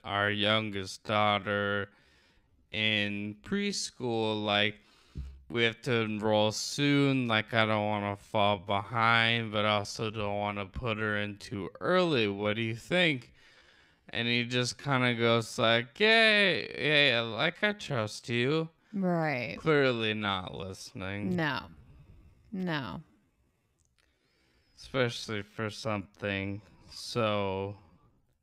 our youngest daughter in preschool? Like, we have to enroll soon. Like, I don't want to fall behind, but also don't want to put her in too early. What do you think? And he just kind of goes, like, yeah, yeah, yeah, like, I trust you. Right. Clearly not listening. No, no. Especially for something so